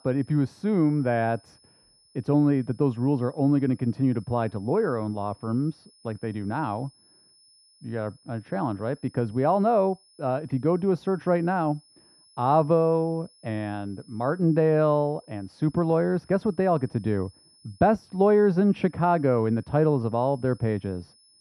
but if you assume that it's only that those rules are only going to continue to apply to lawyer-owned law firms, like they do now, you got a challenge, right? because we all know. Uh, if you go do a search right now, Avo and Martindale and Super Lawyers, guess what they all get to do? Best lawyers in Chicago in the titles of all of their pages.